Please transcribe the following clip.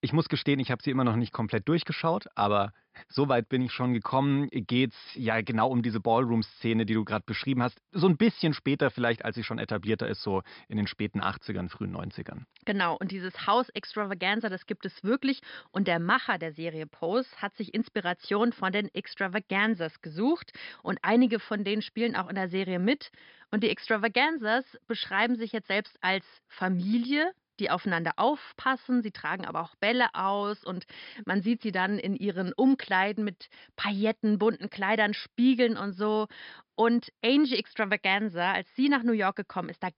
ich muss gestehen ich habe sie immer noch nicht komplett durchgeschaut aber Soweit bin ich schon gekommen, geht es ja genau um diese Ballroom-Szene, die du gerade beschrieben hast. So ein bisschen später vielleicht, als sie schon etablierter ist, so in den späten 80ern, frühen 90ern. Genau, und dieses Haus Extravaganza, das gibt es wirklich. Und der Macher der Serie Pose hat sich Inspiration von den Extravaganzas gesucht. Und einige von denen spielen auch in der Serie mit. Und die Extravaganzas beschreiben sich jetzt selbst als Familie. Die aufeinander aufpassen. Sie tragen aber auch Bälle aus und man sieht sie dann in ihren Umkleiden mit Pailletten, bunten Kleidern, Spiegeln und so. Und Angie Extravaganza, als sie nach New York gekommen ist, da